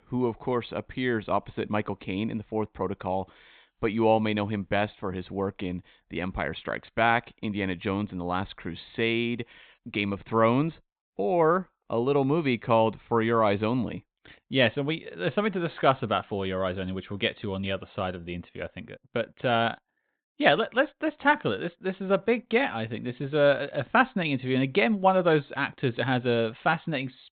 who of course appears opposite Michael Caine in The Fourth Protocol, but you all may know him best for his work in The Empire Strikes Back, Indiana Jones and the Last Crusade. Game of Thrones, or a little movie called For Your Eyes Only. Yes, yeah, so and we there's something to discuss about For Your Eyes Only, which we'll get to on the other side of the interview, I think. But uh, yeah, let, let's let's tackle it. This this is a big get, I think. This is a a fascinating interview, and again, one of those actors that has a fascinating